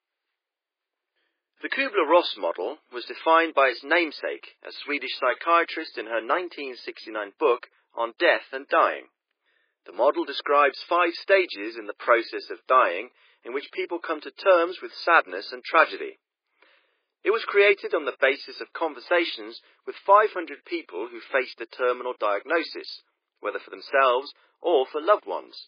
The Kübler-Ross model was defined by its namesake, a Swedish psychiatrist in her 1969 book on death and dying. The model describes five stages in the process of dying in which people come to terms with sadness and tragedy. It was created on the basis of conversations with 500 people who faced a terminal diagnosis, whether for themselves or for loved ones.